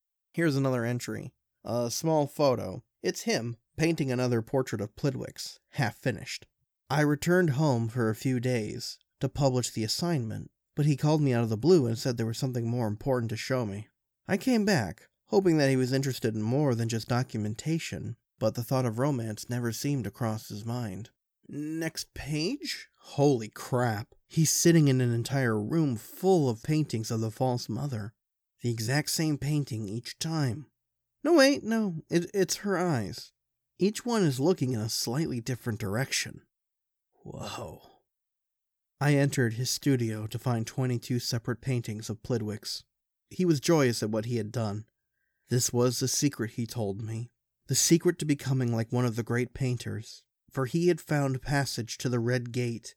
here's another entry a small photo it's him painting another portrait of plidwicks half finished i returned home for a few days to publish the assignment but he called me out of the blue and said there was something more important to show me i came back Hoping that he was interested in more than just documentation, but the thought of romance never seemed to cross his mind. Next page? Holy crap! He's sitting in an entire room full of paintings of the False Mother. The exact same painting each time. No, wait, no, it, it's her eyes. Each one is looking in a slightly different direction. Whoa. I entered his studio to find 22 separate paintings of Plidwick's. He was joyous at what he had done. This was the secret he told me. The secret to becoming like one of the great painters. For he had found passage to the Red Gate